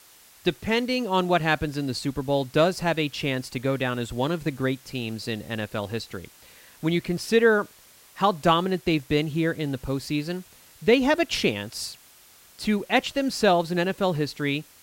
depending on what happens in the Super Bowl, does have a chance to go down as one of the great teams in NFL history. When you consider how dominant they've been here in the postseason, they have a chance to etch themselves in NFL history